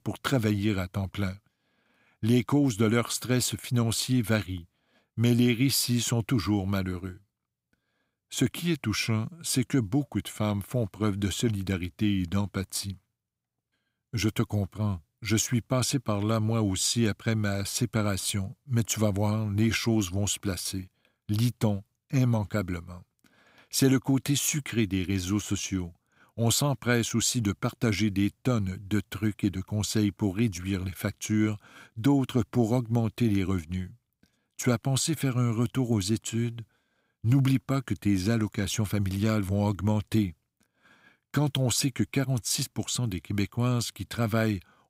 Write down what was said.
pour travailler à temps plein. Les causes de leur stress financier varient, mais les récits sont toujours malheureux. Ce qui est touchant, c'est que beaucoup de femmes font preuve de solidarité et d'empathie. Je te comprends. Je suis passé par là moi aussi après ma séparation, mais tu vas voir, les choses vont se placer, lit-on immanquablement. C'est le côté sucré des réseaux sociaux. On s'empresse aussi de partager des tonnes de trucs et de conseils pour réduire les factures, d'autres pour augmenter les revenus. Tu as pensé faire un retour aux études N'oublie pas que tes allocations familiales vont augmenter. Quand on sait que 46 des Québécoises qui travaillent,